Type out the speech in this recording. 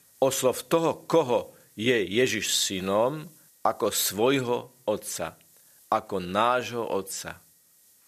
oslov toho, koho je Ježiš synom, ako svojho otca, ako nášho otca.